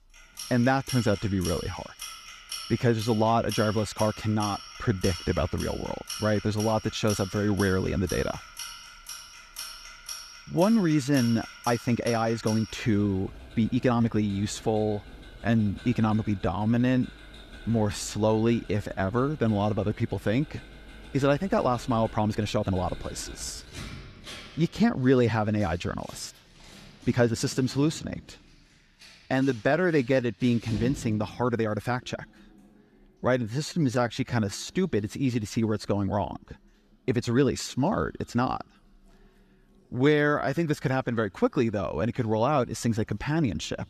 And that turns out to be really hard because there's a lot a driverless car cannot predict about the real world, right? There's a lot that shows up very rarely in the data. One reason I think AI is going to be economically useful and economically dominant more slowly, if ever, than a lot of other people think is that I think that last mile problem is going to show up in a lot of places. You can't really have an AI journalist because the systems hallucinate. And the better they get at being convincing, the harder they are to fact check. Right? And the system is actually kind of stupid. It's easy to see where it's going wrong. If it's really smart, it's not. Where I think this could happen very quickly, though, and it could roll out, is things like companionship,